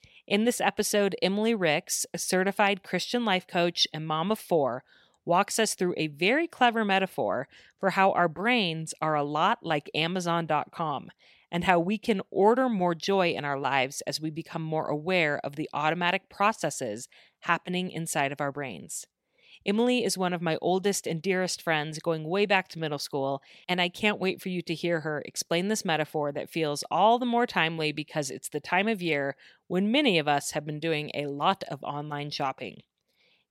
In this episode, Emily Ricks, a certified Christian life coach and mom of four, walks us through a very clever metaphor for how our brains are a lot like Amazon.com and how we can order more joy in our lives as we become more aware of the automatic processes happening inside of our brains. Emily is one of my oldest and dearest friends going way back to middle school and I can't wait for you to hear her explain this metaphor that feels all the more timely because it's the time of year when many of us have been doing a lot of online shopping.